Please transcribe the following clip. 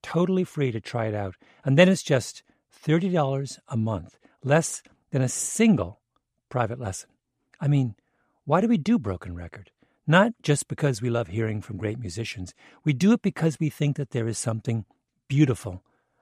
totally free to try it out. And then it's just $30 a month, less than a single private lesson. I mean, why do we do Broken Record? Not just because we love hearing from great musicians, we do it because we think that there is something beautiful